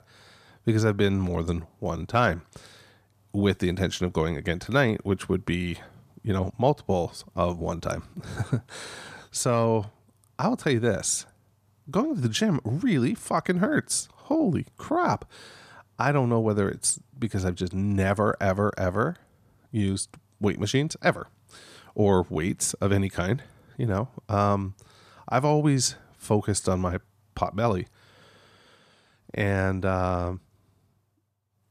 because i've been more than one time with the intention of going again tonight which would be you know multiples of one time so i will tell you this going to the gym really fucking hurts holy crap i don't know whether it's because i've just never ever ever used Weight machines ever, or weights of any kind, you know. Um, I've always focused on my pot belly, and uh,